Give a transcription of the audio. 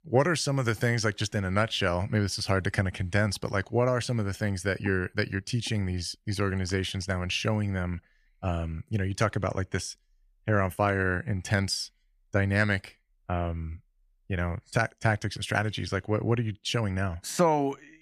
what are some of the things, like just in a nutshell? Maybe this is hard to kind of condense, but like, what are some of the things that you're that you're teaching these these organizations now and showing them? Um, you know, you talk about like this hair on fire, intense, dynamic, um, you know, ta- tactics and strategies. Like, what what are you showing now? So,